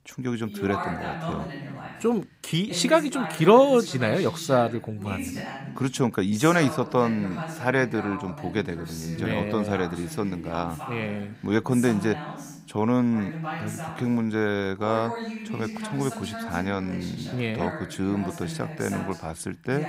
충격이 좀 덜했던 것 같아요. 좀 기, 시각이 좀 길어지나요? 역사를 공부하면은? 그렇죠. 그러니까 이전에 있었던 사례들을 좀 보게 되거든요. 이전에 네. 어떤 사례들이 있었는가. 네. 뭐 예컨대 이제 저는 사실 북핵 문제가 처음에 1994년부터 네. 그 즈음부터 시작되는 걸 봤을 때